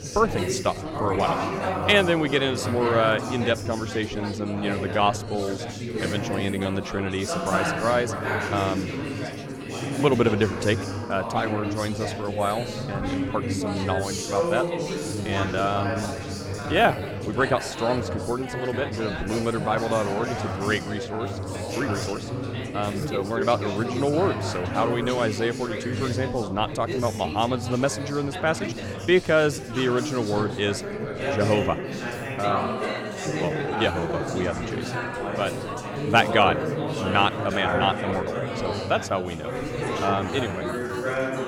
birthing stuff for a while. And then we get into some more uh, in depth conversations and, you know, the Gospels, eventually ending on the Trinity. Surprise, surprise. Um, Little bit of a different take. Uh, Tyler joins us for a while and imparts some knowledge about that. And um, yeah, we break out Strong's Concordance a little bit and go to org. It's a great resource, free resource um, to learn about original words. So, how do we know Isaiah 42, for example, is not talking about Muhammad's the messenger in this passage? Because the original word is Jehovah. Um, well, Jehovah, we add the J's, but that God. Not a man, not a mortal. So that's how we know. Um, anyway,